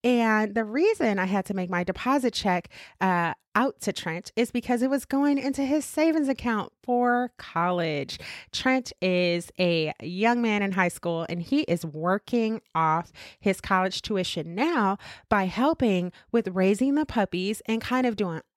And the reason I had to make my deposit check, out to trent is because it was going into his savings account for college trent is a young man in high school and he is working off his college tuition now by helping with raising the puppies and kind of doing